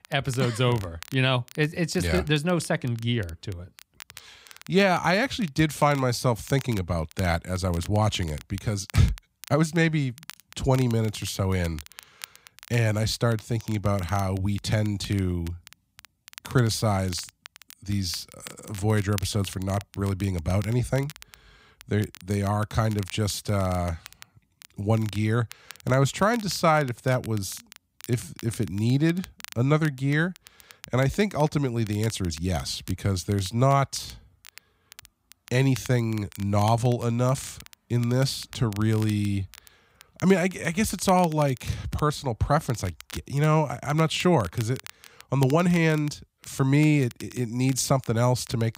Episode's over. You know, it, it's just, yeah. there's no second gear to it. Yeah, I actually did find myself thinking about that as I was watching it because I was maybe 20 minutes or so in. And I started thinking about how we tend to criticize these Voyager episodes for not really being about anything. They they are kind of just uh, one gear. And I was trying to decide if that was if if it needed another gear. And I think ultimately the answer is yes, because there's not anything novel enough in this to really. I mean, I I guess it's all like personal preference. I, you know, I'm not sure because it. On the one hand, for me, it it needs something else to